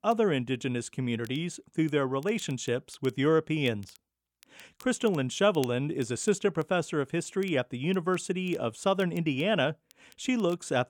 other indigenous communities through their relationships with Europeans. Kristalyn Sheveland is assistant professor of history at the University of Southern Indiana. She looks at